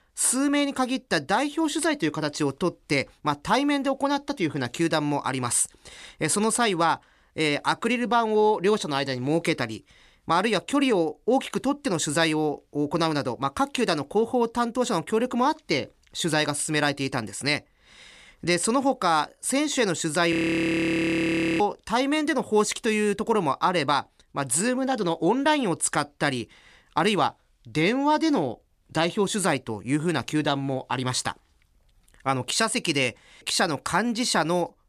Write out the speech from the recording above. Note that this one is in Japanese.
数名に限った代表取材という形をとって対面で行ったというふうな球団もあります。その際はアクリル板を両者の間に設けたり、あるいは距離を大きくとっての取材を行うなど、各球団の広報担当者の協力もあって取材が進められていたんですね。で、その他、選手への取材様、対面での方式というところもあれば、まあ、ズームなどのオンラインを使ったり、あるいは電話での代表取材というふうな球団もありました。あの、記者席で記者の幹事者の